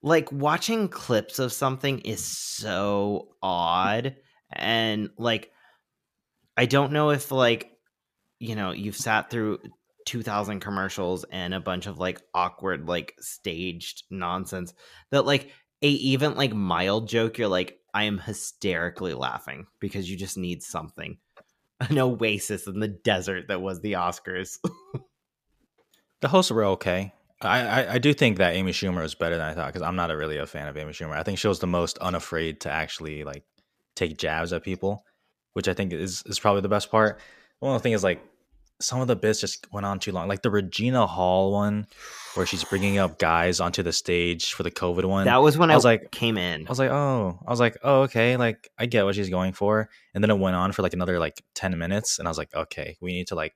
like watching clips of something is so odd, and like I don't know if like you know you've sat through two thousand commercials and a bunch of like awkward like staged nonsense that like a even like mild joke you're like. I am hysterically laughing because you just need something. An oasis in the desert that was the Oscars. the hosts were okay. I, I I do think that Amy Schumer is better than I thought because I'm not a really a fan of Amy Schumer. I think she was the most unafraid to actually like take jabs at people, which I think is is probably the best part. One the thing is like some of the bits just went on too long like the Regina Hall one where she's bringing up guys onto the stage for the covid one that was when I, I was w- like came in I was like oh I was like oh okay like I get what she's going for and then it went on for like another like 10 minutes and I was like okay we need to like